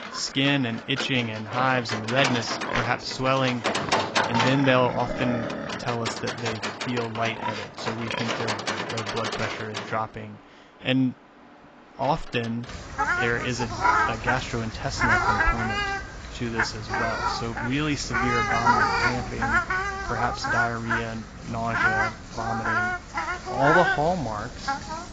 skin and itching and hives and redness perhaps swelling and then they'll often tell us that they feel lightheaded so we think their their blood pressure is dropping and often there is a, a gastrointestinal component to this as well so really severe abdominal cramping perhaps diarrhea nausea vomiting all the hallmarks